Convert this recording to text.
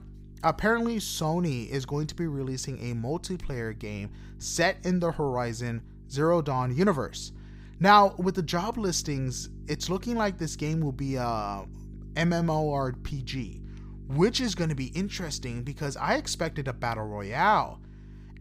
apparently Sony is going to be releasing a multiplayer game set in the Horizon Zero Dawn universe. Now, with the job listings, it's looking like this game will be a MMORPG, which is going to be interesting because I expected a battle royale.